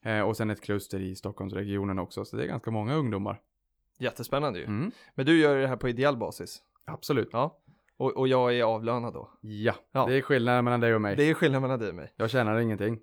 Mm. Och sen ett kluster i Stockholmsregionen också, så det är ganska många ungdomar. Jättespännande ju. Mm. Men du gör det här på ideell basis? Absolut. Ja. Och, och jag är avlönad då? Ja, ja. det är skillnad mellan dig och mig. Det är skillnad mellan dig och mig. Jag tjänar ingenting.